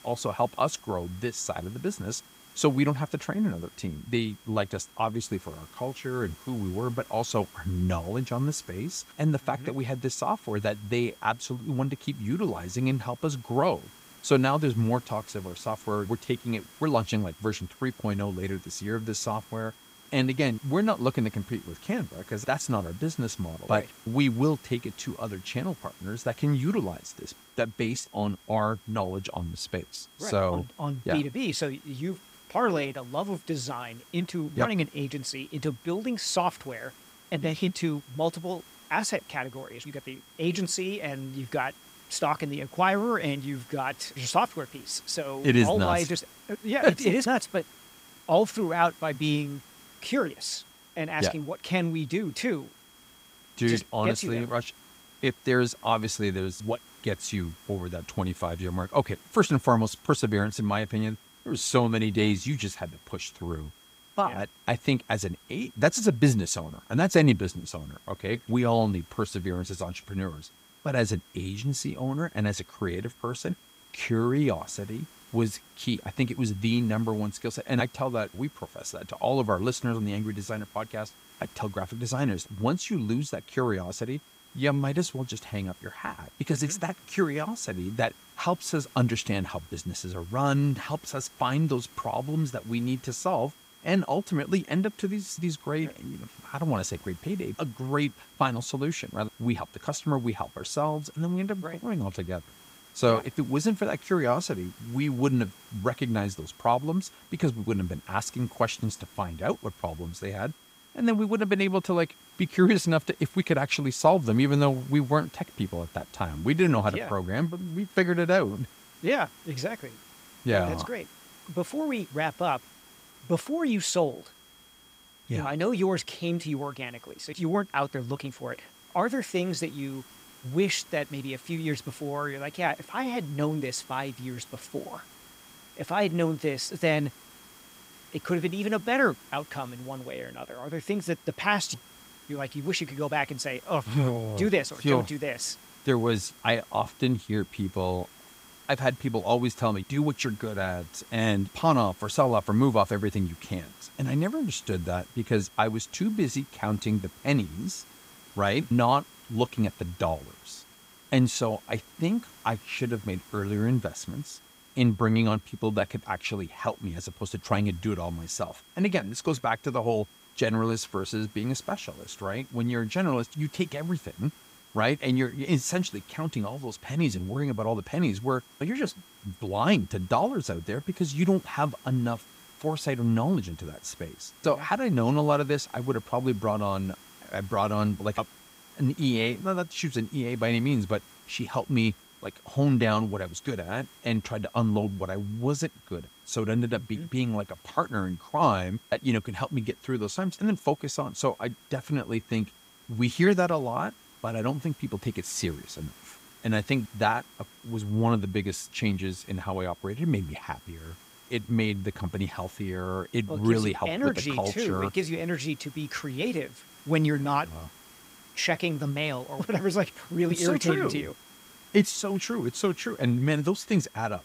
also help us grow this side of the business so we don't have to train another team. They liked us obviously for our culture and who we were, but also our knowledge on the space and the mm-hmm. fact that we had this software that they absolutely wanted to keep utilizing and help us grow. So now there's more talks of our software. We're taking it. We're launching like version 3.0 later this year of this software. And again, we're not looking to compete with Canva because that's not our business model. But right. we will take it to other channel partners that can utilize this that based on our knowledge on the space. Right. So on, on yeah. B2B. So you've parlayed a love of design into yep. running an agency, into building software, and then into multiple asset categories. You've got the agency and you've got Stock in the acquirer, and you've got your software piece. So it is all nuts. By just yeah, it, it is nuts. But all throughout, by being curious and asking, yeah. what can we do too, dude? Honestly, there. Rush, if there's obviously there's what gets you over that twenty five year mark. Okay, first and foremost, perseverance. In my opinion, there was so many days you just had to push through. Yeah. But I think as an eight, that's as a business owner, and that's any business owner. Okay, we all need perseverance as entrepreneurs. But as an agency owner and as a creative person, curiosity was key. I think it was the number one skill set. And I tell that we profess that to all of our listeners on the Angry Designer podcast. I tell graphic designers, once you lose that curiosity, you might as well just hang up your hat because mm-hmm. it's that curiosity that helps us understand how businesses are run, helps us find those problems that we need to solve. And ultimately end up to these these great you know I don't want to say great payday a great final solution right We help the customer, we help ourselves, and then we end up growing all together. So yeah. if it wasn't for that curiosity, we wouldn't have recognized those problems because we wouldn't have been asking questions to find out what problems they had, and then we wouldn't have been able to like be curious enough to if we could actually solve them, even though we weren't tech people at that time. We didn't know how to yeah. program, but we figured it out. Yeah, exactly. Yeah, that's great. Before we wrap up. Before you sold, yeah, you know, I know yours came to you organically. So if you weren't out there looking for it, are there things that you wish that maybe a few years before you're like, yeah, if I had known this five years before, if I had known this, then it could have been even a better outcome in one way or another? Are there things that the past you're like you wish you could go back and say, Oh, oh do this or don't do this? There was I often hear people I've had people always tell me, do what you're good at and pawn off or sell off or move off everything you can't. And I never understood that because I was too busy counting the pennies, right? Not looking at the dollars. And so I think I should have made earlier investments in bringing on people that could actually help me as opposed to trying to do it all myself. And again, this goes back to the whole generalist versus being a specialist, right? When you're a generalist, you take everything. Right. And you're essentially counting all those pennies and worrying about all the pennies where you're just blind to dollars out there because you don't have enough foresight or knowledge into that space. So, had I known a lot of this, I would have probably brought on, I brought on like a, an EA, not that she was an EA by any means, but she helped me like hone down what I was good at and tried to unload what I wasn't good. At. So, it ended up be mm-hmm. being like a partner in crime that, you know, can help me get through those times and then focus on. So, I definitely think we hear that a lot but i don't think people take it serious enough and i think that was one of the biggest changes in how i operated it made me happier it made the company healthier it, well, it really helped energy with the culture too. it gives you energy to be creative when you're not uh, well, checking the mail or whatever's like really irritating so to you it's so true it's so true and man those things add